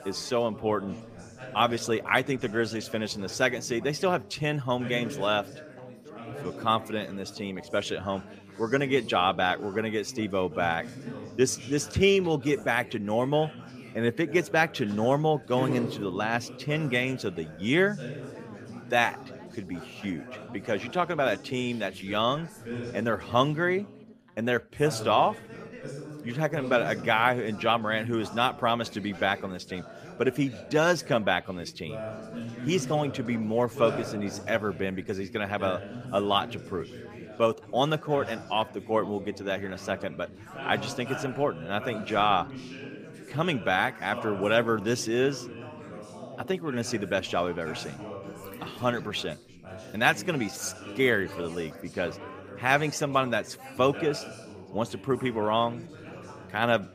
is so important. Obviously, I think the Grizzlies finish in the second seed. They still have 10 home games left. I feel confident in this team, especially at home. We're going to get Ja back. We're going to get Steve O back. This, this team will get back to normal. And if it gets back to normal going into the last 10 games of the year, that could be huge because you're talking about a team that's young and they're hungry and they're pissed off. You're talking about a guy in John Moran who ja has not promised to be back on this team. But if he does come back on this team, he's going to be more focused than he's ever been because he's going to have a, a lot to prove, both on the court and off the court. we'll get to that here in a second. But I just think it's important. And I think Ja coming back after whatever this is, I think we're going to see the best job we've ever seen. hundred percent. And that's going to be scary for the league because having somebody that's focused, wants to prove people wrong kind of